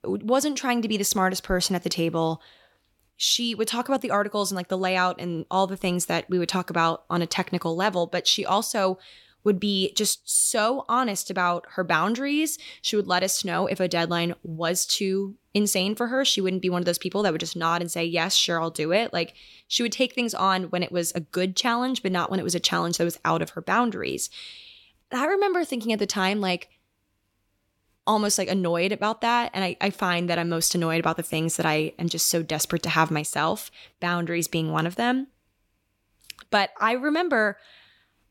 wasn't trying to be the smartest person at the table. She would talk about the articles and like the layout and all the things that we would talk about on a technical level, but she also. Would be just so honest about her boundaries. She would let us know if a deadline was too insane for her. She wouldn't be one of those people that would just nod and say, Yes, sure, I'll do it. Like she would take things on when it was a good challenge, but not when it was a challenge that was out of her boundaries. I remember thinking at the time, like almost like annoyed about that. And I, I find that I'm most annoyed about the things that I am just so desperate to have myself, boundaries being one of them. But I remember